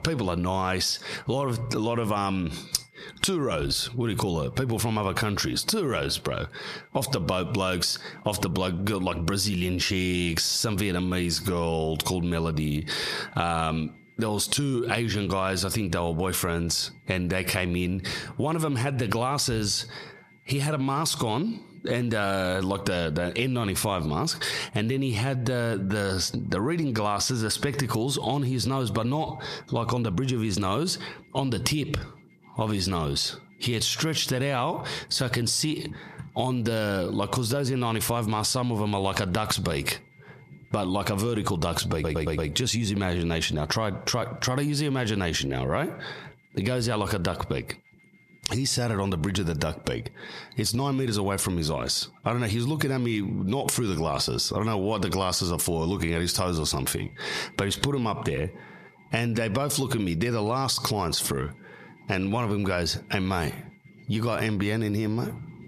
people are nice. A lot of a lot of um, two rows. What do you call it? People from other countries. Two rows, bro. Off the boat, blokes. Off the bloke got like Brazilian chicks. Some Vietnamese girl called Melody. Um, there was two Asian guys. I think they were boyfriends. And they came in, one of them had the glasses he had a mask on, and uh, like the n ninety five mask and then he had the the the reading glasses, the spectacles on his nose, but not like on the bridge of his nose, on the tip of his nose. he had stretched that out so I can sit on the like because those n ninety five masks some of them are like a duck's beak, but like a vertical duck's beak. just use imagination now try try try to use the imagination now right. He goes out like a duck beak. He sat it on the bridge of the duck beak. It's nine meters away from his eyes. I don't know. He's looking at me, not through the glasses. I don't know what the glasses are for, looking at his toes or something. But he's put them up there, and they both look at me. They're the last clients through. And one of them goes, hey, mate, you got MBN in here,